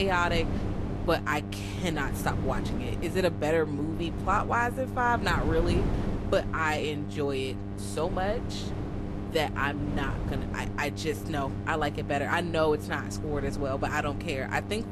but I cannot stop watching it. Is it a better movie plot wise than five? Not really, but I enjoy it so much that I'm not gonna I, I just know I like it better. I know it's not scored as well, but I don't care. I think